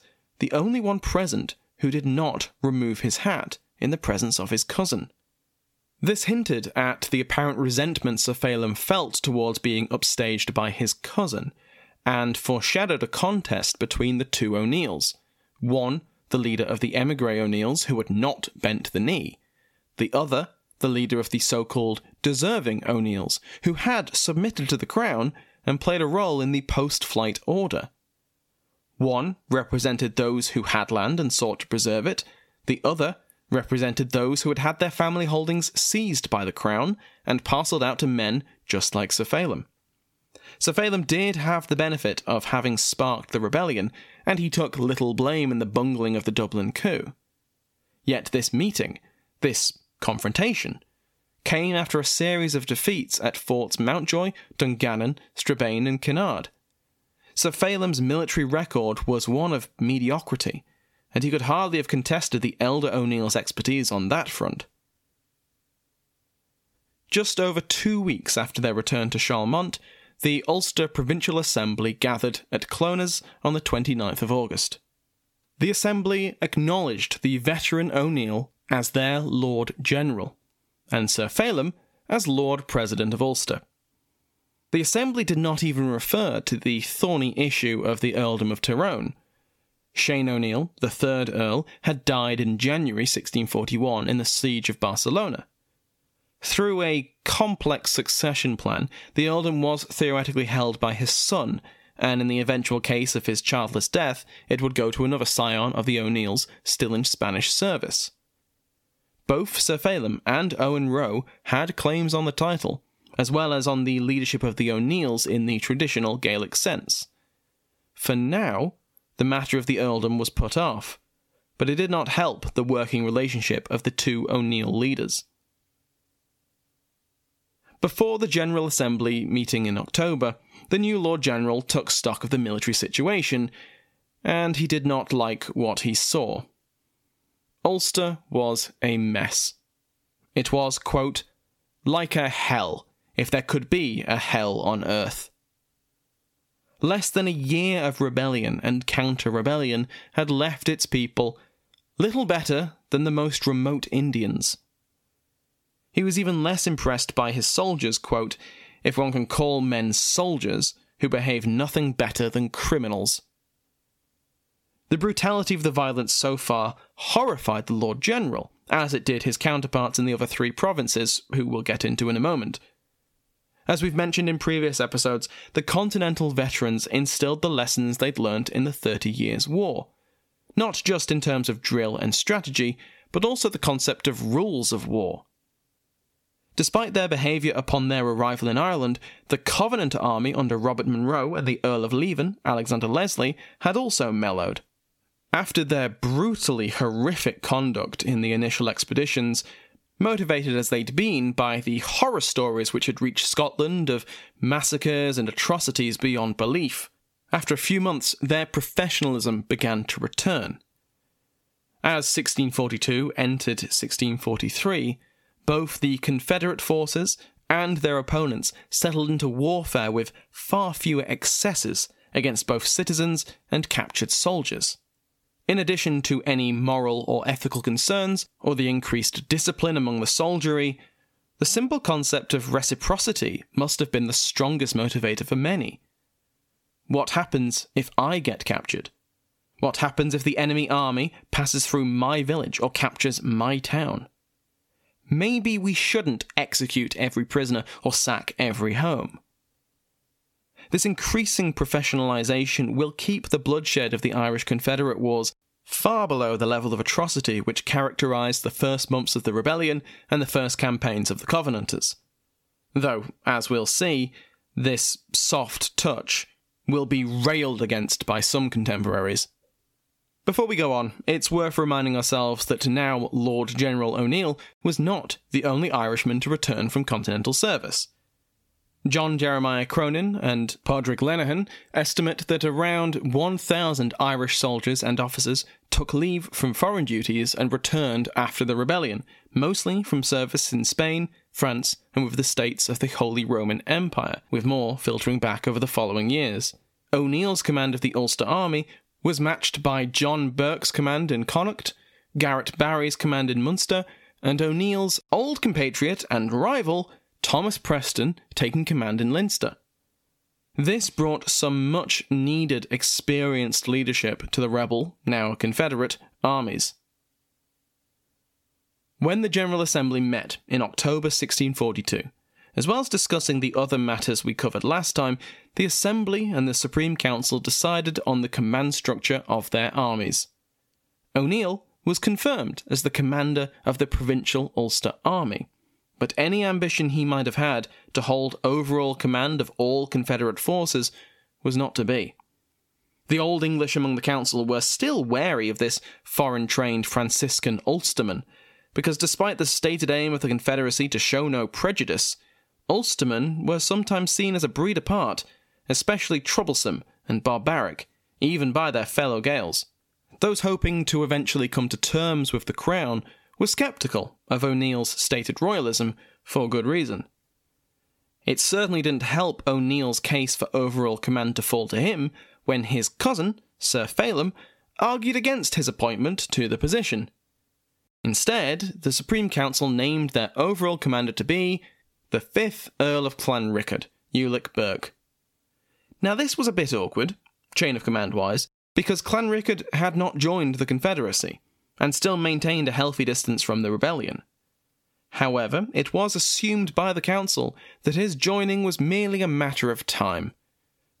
the only one present who did not remove his hat in the presence of his cousin. This hinted at the apparent resentment Sir Phelan felt towards being upstaged by his cousin, and foreshadowed a contest between the two O'Neills, one the leader of the emigre O'Neills who had not bent the knee, the other the leader of the so-called deserving o'neills who had submitted to the crown and played a role in the post flight order one represented those who had land and sought to preserve it the other represented those who had had their family holdings seized by the crown and parcelled out to men just like sir phelim sir phelim did have the benefit of having sparked the rebellion and he took little blame in the bungling of the dublin coup yet this meeting this. Confrontation came after a series of defeats at Forts Mountjoy, Dungannon, Strabane, and Kinnard. Sir Phelim's military record was one of mediocrity, and he could hardly have contested the elder O'Neill's expertise on that front. Just over two weeks after their return to Charlemont, the Ulster Provincial Assembly gathered at Cloners on the 29th of August. The Assembly acknowledged the veteran O'Neill. As their Lord General, and Sir Phelim as Lord President of Ulster. The Assembly did not even refer to the thorny issue of the Earldom of Tyrone. Shane O'Neill, the third Earl, had died in January 1641 in the Siege of Barcelona. Through a complex succession plan, the Earldom was theoretically held by his son, and in the eventual case of his childless death, it would go to another scion of the O'Neills still in Spanish service. Both Sir Phelim and Owen Rowe had claims on the title, as well as on the leadership of the O'Neills in the traditional Gaelic sense. For now, the matter of the earldom was put off, but it did not help the working relationship of the two O'Neill leaders. Before the General Assembly meeting in October, the new Lord General took stock of the military situation, and he did not like what he saw. Ulster was a mess. It was, quote, like a hell, if there could be a hell on earth. Less than a year of rebellion and counter rebellion had left its people little better than the most remote Indians. He was even less impressed by his soldiers, quote, if one can call men soldiers who behave nothing better than criminals. The brutality of the violence so far. Horrified the Lord General, as it did his counterparts in the other three provinces, who we'll get into in a moment. As we've mentioned in previous episodes, the Continental Veterans instilled the lessons they'd learnt in the Thirty Years' War, not just in terms of drill and strategy, but also the concept of rules of war. Despite their behaviour upon their arrival in Ireland, the Covenant Army under Robert Monroe and the Earl of Leven, Alexander Leslie, had also mellowed. After their brutally horrific conduct in the initial expeditions, motivated as they'd been by the horror stories which had reached Scotland of massacres and atrocities beyond belief, after a few months their professionalism began to return. As 1642 entered 1643, both the Confederate forces and their opponents settled into warfare with far fewer excesses against both citizens and captured soldiers. In addition to any moral or ethical concerns or the increased discipline among the soldiery, the simple concept of reciprocity must have been the strongest motivator for many. What happens if I get captured? What happens if the enemy army passes through my village or captures my town? Maybe we shouldn't execute every prisoner or sack every home. This increasing professionalisation will keep the bloodshed of the Irish Confederate Wars far below the level of atrocity which characterised the first months of the Rebellion and the first campaigns of the Covenanters. Though, as we'll see, this soft touch will be railed against by some contemporaries. Before we go on, it's worth reminding ourselves that now Lord General O'Neill was not the only Irishman to return from Continental service. John Jeremiah Cronin and Padraig Lenehan estimate that around 1,000 Irish soldiers and officers took leave from foreign duties and returned after the rebellion, mostly from service in Spain, France, and with the states of the Holy Roman Empire, with more filtering back over the following years. O'Neill's command of the Ulster Army was matched by John Burke's command in Connacht, Garrett Barry's command in Munster, and O'Neill's old compatriot and rival, Thomas Preston taking command in Leinster. This brought some much needed experienced leadership to the rebel, now Confederate, armies. When the General Assembly met in October 1642, as well as discussing the other matters we covered last time, the Assembly and the Supreme Council decided on the command structure of their armies. O'Neill was confirmed as the commander of the provincial Ulster Army. But any ambition he might have had to hold overall command of all Confederate forces was not to be. The old English among the council were still wary of this foreign trained Franciscan Ulsterman, because despite the stated aim of the Confederacy to show no prejudice, Ulstermen were sometimes seen as a breed apart, especially troublesome and barbaric, even by their fellow Gaels. Those hoping to eventually come to terms with the crown were sceptical. Of O'Neill's stated royalism for good reason. It certainly didn't help O'Neill's case for overall command to fall to him when his cousin, Sir Phelim, argued against his appointment to the position. Instead, the Supreme Council named their overall commander to be the 5th Earl of Clanrickard, Ulick Burke. Now, this was a bit awkward, chain of command wise, because Clanrickard had not joined the Confederacy. And still maintained a healthy distance from the rebellion. However, it was assumed by the council that his joining was merely a matter of time.